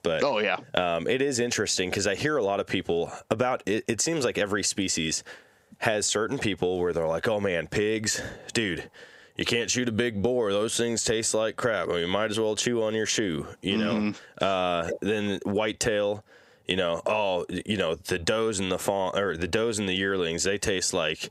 But oh yeah, um, it is interesting because I hear a lot of people about it. It seems like every species has certain people where they're like, oh man, pigs, dude, you can't shoot a big boar. Those things taste like crap. Well, you might as well chew on your shoe, you know? Mm-hmm. Uh, then whitetail, you know, oh, you know, the does and the fawn or the does and the yearlings, they taste like